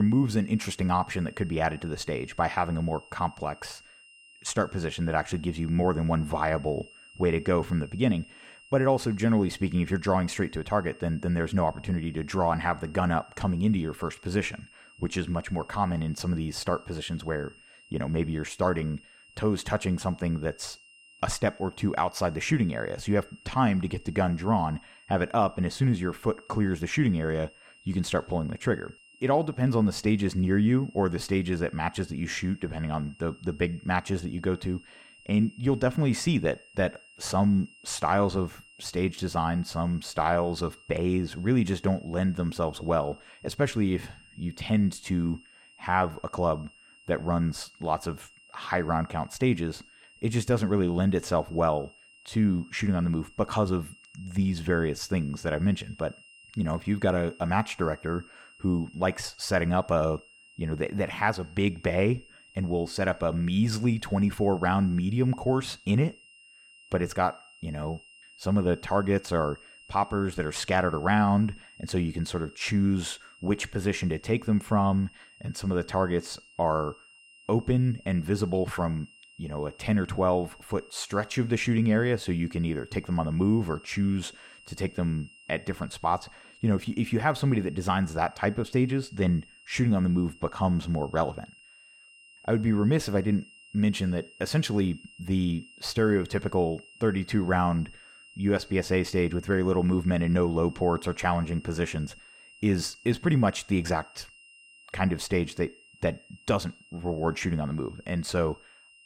an interesting option that could be added to the stage by having a more complex start position that actually gives you more than one viable way to go from the beginning, but it also generally speaking if you're drawing straight to a target then then there's no opportunity to draw and have the gun up coming into your first position, which is much more common in some of these start positions where, you know, maybe you're starting toes touching something that's a step or two outside the shooting area. So you have time to get the gun drawn, have it up, and as soon as your foot clears the shooting area, you can start pulling the trigger. It all depends on the stages near you or the stages that matches that you shoot, depending on the, the big matches that you go to. And you'll definitely see that that some styles of stage design, some styles of bays really just don't lend themselves well, especially if you tend to have a club that runs lots of high round count stages. It just doesn't really lend itself well to shooting on the move because of these various things that I mentioned. But, you know, if you've got a, a match director who likes setting up a, you know, th- that has a big bay and will set up a measly 24 round medium course in it, but it's got, you know, some of the targets are poppers that are scattered around. And so you can sort of choose which position to take them from. And some of the targets are open and visible from you know a 10 or 12 foot stretch of the shooting area so you can either take them on the move or choose to take them at different spots you know if you if you have somebody that designs that type of stages then shooting on the move becomes more relevant i would be remiss if i didn't mention that essentially the stereotypical 32 round USBSA stage with very little movement and no low ports or challenging positions is is pretty much the exact kind of stage that that doesn't reward shooting on the move and so